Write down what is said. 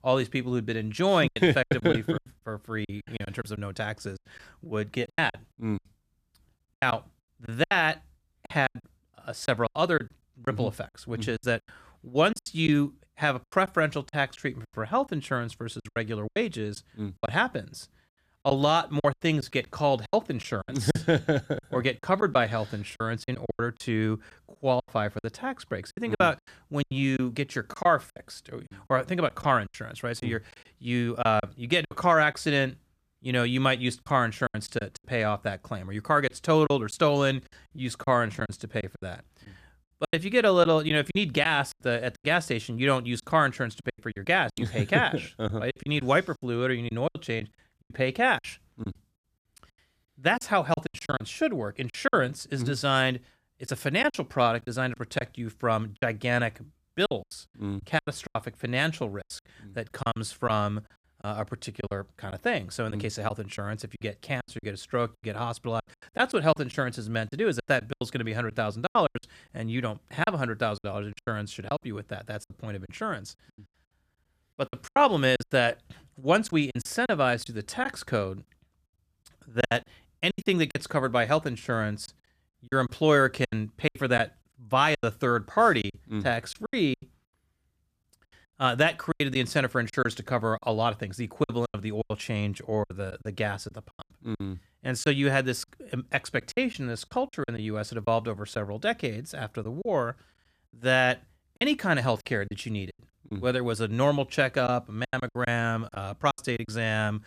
all these people who'd been enjoying it effectively for, for free you know, in terms of no taxes would get mad mm. now that had uh, several other ripple mm-hmm. effects which mm. is that once you have a preferential tax treatment for health insurance versus regular wages mm. what happens a lot more things get called health insurance or get covered by health insurance in order to qualify for the tax break. So you think mm-hmm. about when you get your car fixed, or, or think about car insurance, right? So mm-hmm. you're, you, uh, you get into a car accident, you know, you might use car insurance to, to pay off that claim, or your car gets totaled or stolen, use car insurance to pay for that. Mm-hmm. But if you get a little, you know, if you need gas at the at the gas station, you don't use car insurance to pay for your gas, you pay cash. uh-huh. right? If you need wiper fluid or you need an oil change you pay cash mm. that's how health insurance should work insurance is mm-hmm. designed it's a financial product designed to protect you from gigantic bills mm. catastrophic financial risk mm. that comes from uh, a particular kind of thing so in the mm. case of health insurance if you get cancer you get a stroke you get hospitalized that's what health insurance is meant to do is if that bill is going to be $100000 and you don't have $100000 insurance should help you with that that's the point of insurance mm. But the problem is that once we incentivize through the tax code that anything that gets covered by health insurance, your employer can pay for that via the third party, mm. tax-free, uh, that created the incentive for insurers to cover a lot of things, the equivalent of the oil change or the the gas at the pump. Mm. And so you had this expectation, this culture in the U.S. that evolved over several decades after the war, that any kind of health care that you needed, Mm. whether it was a normal checkup a mammogram a prostate exam